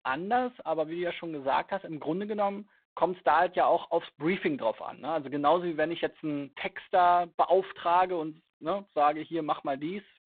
anders, aber wie du ja schon gesagt hast, im Grunde genommen kommt es da halt ja auch aufs Briefing drauf an. Ne? Also genauso wie wenn ich jetzt einen Texter beauftrage und ne, sage, hier mach mal dies,